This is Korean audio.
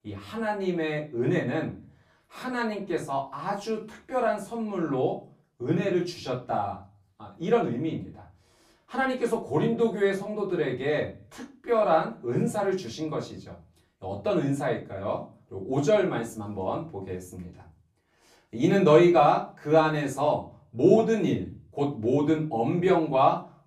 이 하나님의 은혜는 하나님께서 아주 특별한 선물로 은혜를 주셨다. 이런 의미입니다. 하나님께서 고린도교의 성도들에게 특별한 은사를 주신 것이죠. 어떤 은사일까요? 5절 말씀 한번 보겠습니다. 이는 너희가 그 안에서 모든 일, 곧 모든 언병과